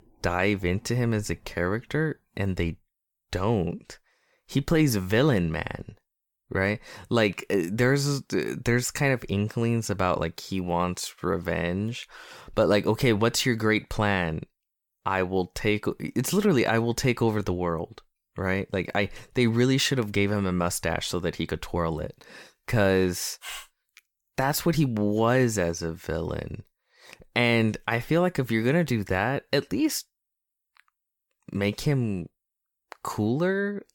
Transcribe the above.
dive into him as a character, and they don't. He plays villain man, right? Like there's there's kind of inklings about like he wants revenge, but like okay, what's your great plan? I will take. It's literally I will take over the world, right? Like I they really should have gave him a mustache so that he could twirl it, cause. That's what he was as a villain. And I feel like if you're going to do that, at least make him cooler.